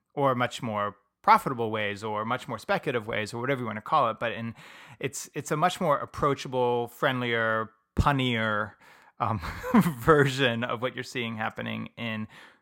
or much more. Profitable ways, or much more speculative ways, or whatever you want to call it, but in it's it's a much more approachable, friendlier, punnier um, version of what you're seeing happening in